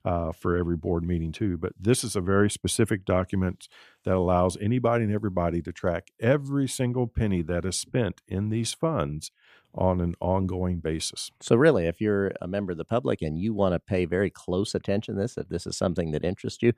uh, for every board meeting, too. But this is a very specific document. That allows anybody and everybody to track every single penny that is spent in these funds on an ongoing basis. So really, if you're a member of the public and you want to pay very close attention to this, if this is something that interests you,